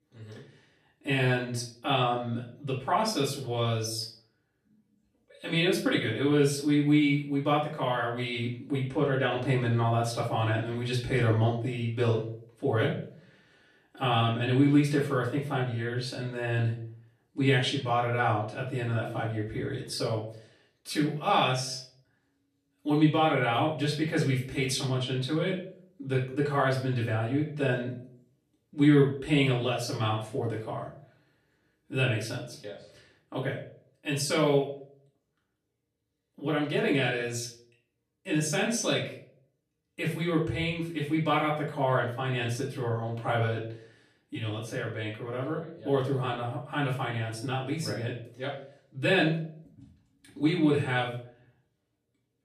and um, the process was. I mean, it was pretty good. It was we we, we bought the car. We, we put our down payment and all that stuff on it, and then we just paid our monthly bill for it. Um, and we leased it for I think five years, and then we actually bought it out at the end of that five year period. So, to us, when we bought it out, just because we've paid so much into it, the the car has been devalued. Then we were paying a less amount for the car. If that makes sense. Yes. Okay, and so what i'm getting at is in a sense like if we were paying if we bought out the car and financed it through our own private you know let's say our bank or whatever right, yep. or through honda honda finance not leasing right. it yep. then we would have